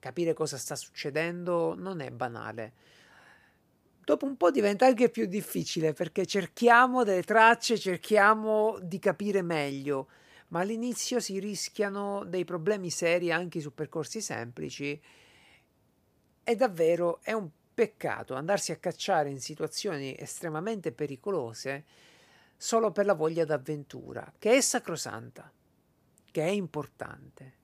capire cosa sta succedendo non è banale. Dopo un po' diventa anche più difficile perché cerchiamo delle tracce, cerchiamo di capire meglio. Ma all'inizio si rischiano dei problemi seri anche su percorsi semplici. è davvero è un peccato andarsi a cacciare in situazioni estremamente pericolose solo per la voglia d'avventura, che è sacrosanta, che è importante,